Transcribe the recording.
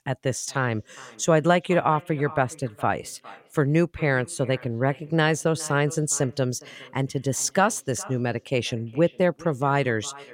at this time. So, I'd like you to offer your best advice for new parents so they can recognize those signs and symptoms and to discuss this new medication with their providers.